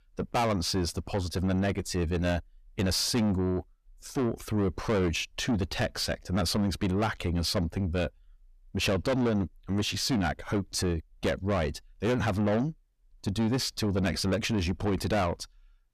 That balances the positive and the negative in a in a single thought-through approach to the tech sector. And that's something's that been lacking, and something that Michelle Donlin and Rishi Sunak hope to get right. They don't have long to do this till the next election, as you pointed out.